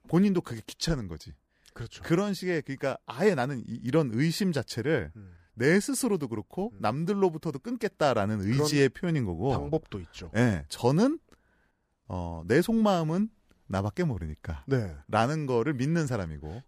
본인도 그게 귀찮은 거지. 그렇죠. 그런 식의 그러니까 아예 나는 이, 이런 의심 자체를 음. 내 스스로도 그렇고 음. 남들로부터도 끊겠다라는 의지의 표현인 거고 방법도 있죠. 예. 네, 저는 어, 내 속마음은 나밖에 모르니까. 네. 라는 거를 믿는 사람이고.